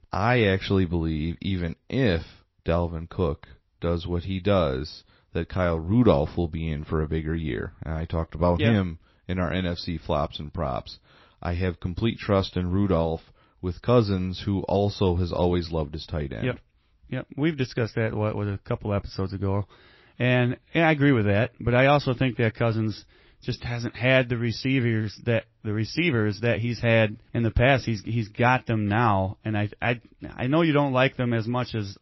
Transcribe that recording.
I actually believe, even if Dalvin Cook does what he does, that Kyle Rudolph will be in for a bigger year. And I talked about yeah. him in our NFC flops and props. I have complete trust in Rudolph with Cousins, who also has always loved his tight end. Yep, yep. We've discussed that what was a couple episodes ago, and, and I agree with that. But I also think that Cousins. Just hasn't had the receivers that the receivers that he's had in the past. He's he's got them now, and I I I know you don't like them as much as